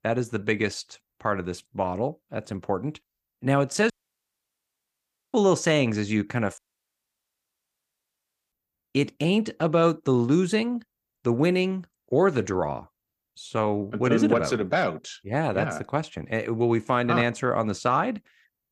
that is the biggest part of this bottle that's important now it says couple little sayings as you kind of flip it ain't about the losing the winning or the draw so but what is it what's about? it about? Yeah, that's yeah. the question. Will we find huh. an answer on the side?